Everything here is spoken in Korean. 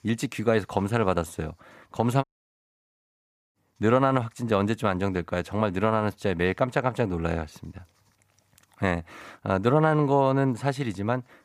일찍 귀가해서 검사를 받았어요. 검사만 늘어나는 확진자 언제쯤 안정될까요? 정말 늘어나는 숫자에 매일 깜짝깜짝 놀라야 했습니다. 네, 아, 늘어나는 거는 사실이지만